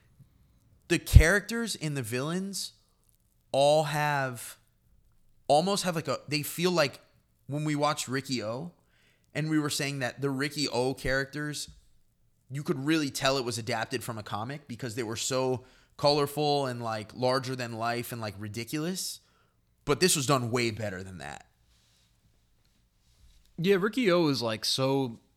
The characters in the villains all have almost have like a. They feel like when we watched Ricky O, and we were saying that the Ricky O characters, you could really tell it was adapted from a comic because they were so. Colorful and like larger than life and like ridiculous, but this was done way better than that. Yeah, Ricky O is like so